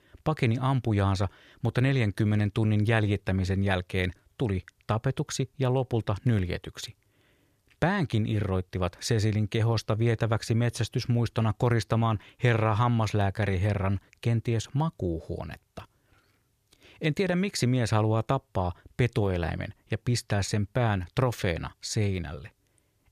pakeni ampujaansa, mutta 40 tunnin jäljittämisen jälkeen tuli tapetuksi ja lopulta nyljetyksi päänkin irroittivat Cecilin kehosta vietäväksi metsästysmuistona koristamaan herra hammaslääkäri herran kenties makuuhuonetta. En tiedä miksi mies haluaa tappaa petoeläimen ja pistää sen pään trofeena seinälle.